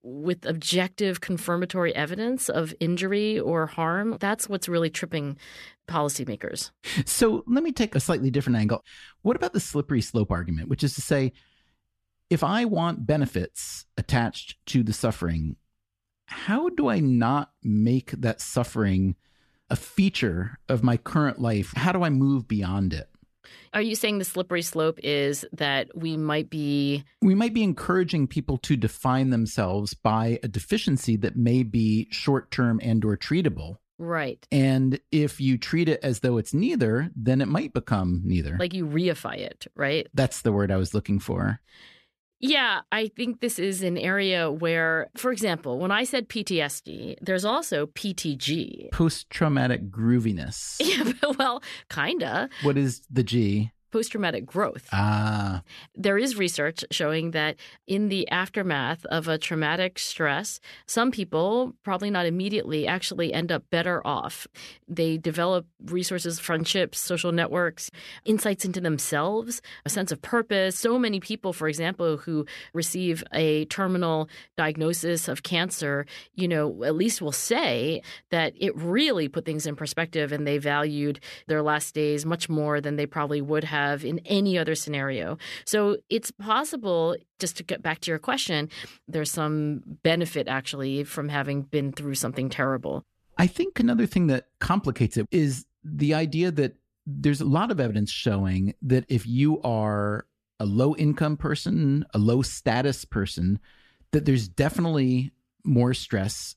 with objective confirmatory evidence of injury or harm, that's what's really tripping policymakers. So let me take a slightly different angle. What about the slippery slope argument, which is to say, if I want benefits attached to the suffering, how do I not make that suffering a feature of my current life? How do I move beyond it? Are you saying the slippery slope is that we might be we might be encouraging people to define themselves by a deficiency that may be short-term and or treatable? Right. And if you treat it as though it's neither, then it might become neither. Like you reify it, right? That's the word I was looking for. Yeah, I think this is an area where for example, when I said PTSD, there's also PTG, post traumatic grooviness. Yeah, but, well, kinda. What is the G? post-traumatic growth. Ah. there is research showing that in the aftermath of a traumatic stress, some people, probably not immediately, actually end up better off. they develop resources, friendships, social networks, insights into themselves, a sense of purpose. so many people, for example, who receive a terminal diagnosis of cancer, you know, at least will say that it really put things in perspective and they valued their last days much more than they probably would have in any other scenario. So it's possible, just to get back to your question, there's some benefit actually from having been through something terrible. I think another thing that complicates it is the idea that there's a lot of evidence showing that if you are a low income person, a low status person, that there's definitely more stress.